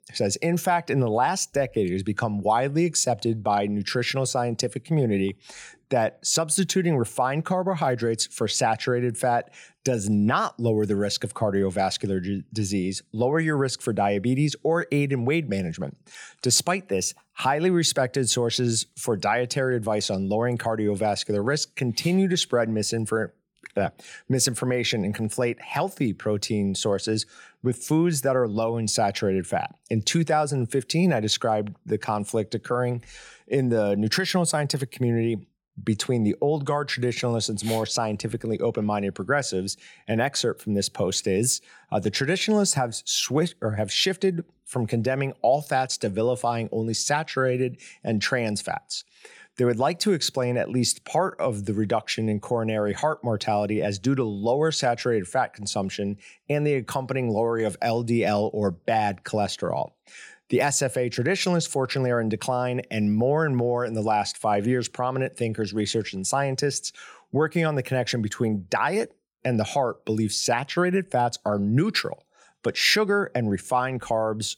It says, in fact, in the last decade, it has become widely accepted by nutritional scientific community that substituting refined carbohydrates for saturated fat does not lower the risk of cardiovascular disease, lower your risk for diabetes, or aid in weight management. Despite this, highly respected sources for dietary advice on lowering cardiovascular risk continue to spread misinformation. Uh, misinformation and conflate healthy protein sources with foods that are low in saturated fat. In 2015, I described the conflict occurring in the nutritional scientific community between the old guard traditionalists and some more scientifically open-minded progressives. An excerpt from this post is: uh, "The traditionalists have swish- or have shifted from condemning all fats to vilifying only saturated and trans fats." They would like to explain at least part of the reduction in coronary heart mortality as due to lower saturated fat consumption and the accompanying lowering of LDL or bad cholesterol. The SFA traditionalists, fortunately, are in decline, and more and more in the last five years, prominent thinkers, researchers, and scientists working on the connection between diet and the heart believe saturated fats are neutral, but sugar and refined carbs